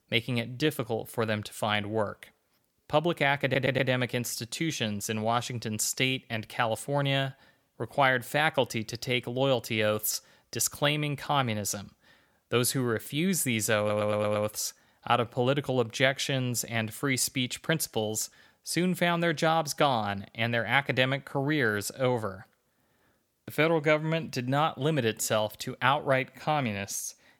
making it difficult for them to find work. Public academic institutions in Washington state and California required faculty to take loyalty oaths disclaiming communism. Those who refused these oaths out of political objections and free speech principles soon found their jobs gone and their academic careers over. The federal government did not limit itself to outright communists